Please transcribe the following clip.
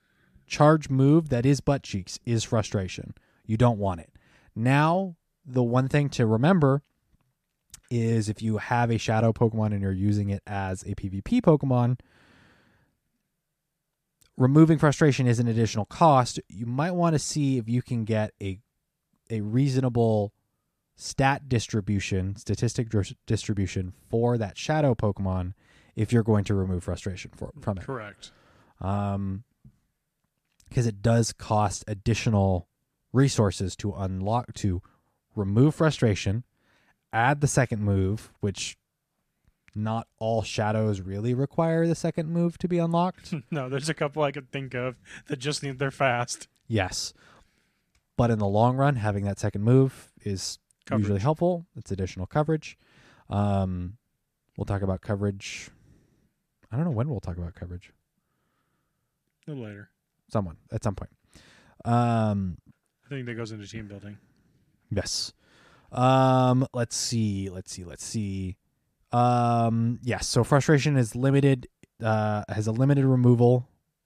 charge move that is butt cheeks is frustration you don't want it now the one thing to remember is if you have a shadow pokemon and you're using it as a pvp pokemon removing frustration is an additional cost you might want to see if you can get a a reasonable stat distribution, statistic di- distribution for that shadow Pokemon, if you're going to remove frustration for, from it. Correct. Because um, it does cost additional resources to unlock to remove frustration. Add the second move, which not all shadows really require the second move to be unlocked. no, there's a couple I could think of that just need their fast. Yes. But in the long run, having that second move is coverage. usually helpful. It's additional coverage. Um, we'll talk about coverage. I don't know when we'll talk about coverage. A little later. Someone at some point. I um, think that goes into team building. Yes. Um, let's see. Let's see. Let's see. Um, yes. Yeah, so frustration is limited. Uh, has a limited removal